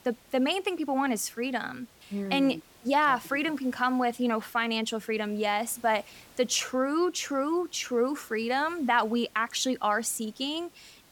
the, the main thing people want is freedom mm. and yeah exactly. freedom can come with you know financial freedom yes but the true true true freedom that we actually are seeking